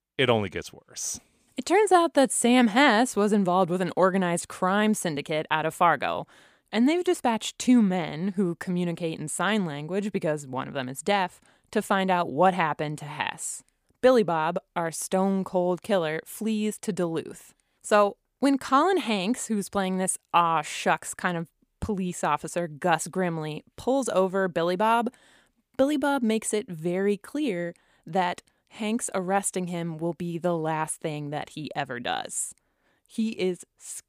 It only gets worse. It turns out that Sam Hess was involved with an organized crime syndicate out of Fargo. And they've dispatched two men who communicate in sign language because one of them is deaf to find out what happened to Hess. Billy Bob, our stone cold killer, flees to Duluth. So when Colin Hanks, who's playing this ah shucks kind of police officer Gus Grimley, pulls over Billy Bob, Billy Bob makes it very clear that Hanks arresting him will be the last thing that he ever does. He is